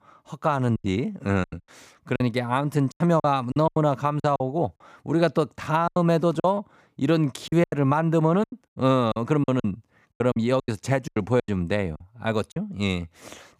허가하는디 응 예. 그러니까 아무튼 참여가 너무나 감사하고 우리가 또 다음에도 저 이런 기회를 만들면은 어 예, 그러면은 그럼 여기서 제주를 보여주면 돼요.